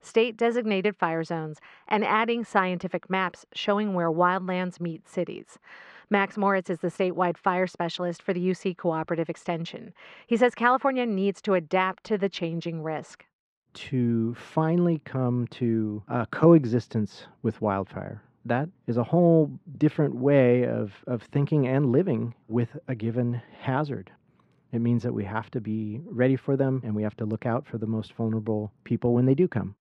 state-designated fire zones and adding scientific maps showing where wildlands meet cities max moritz is the statewide fire specialist for the uc cooperative extension he says california needs to adapt to the changing risk. to finally come to a coexistence with wildfire that is a whole different way of, of thinking and living with a given hazard. It means that we have to be ready for them and we have to look out for the most vulnerable people when they do come.